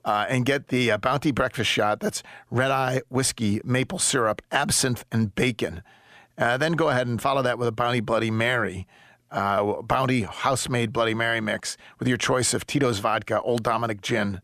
and get the uh, bounty breakfast shot that's red eye whiskey, maple syrup, absinthe, and bacon. Uh, then go ahead and follow that with a bounty Bloody Mary, uh, bounty housemade Bloody Mary mix with your choice of Tito's Vodka, Old Dominic Gin,